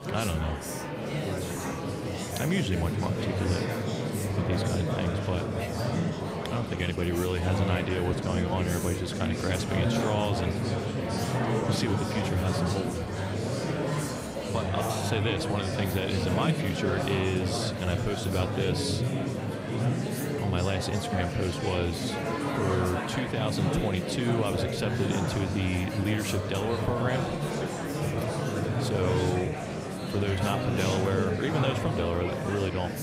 i don't know i'm usually much more articulate with these kind of things but I don't think anybody really has an idea what's going on. Everybody's just kind of grasping at straws, and we'll see what the future has to hold. But I'll say this one of the things that is in my future is, and I posted about this on my last Instagram post, was for 2022, I was accepted into the Leadership Delaware program. So for those not from Delaware, or even those from Delaware that really don't